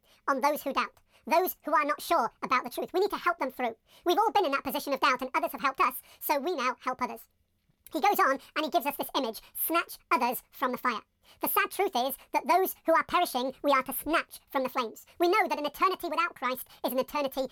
On those who doubt, those who are not sure. About the truth. We need to help them through. We've all been in that position of doubt, and others have helped us, so we now help others. He goes on and he gives us this image snatch others from the fire. The sad truth is that those who are perishing, we are to snatch from the flames. We know that an eternity without Christ is an eternity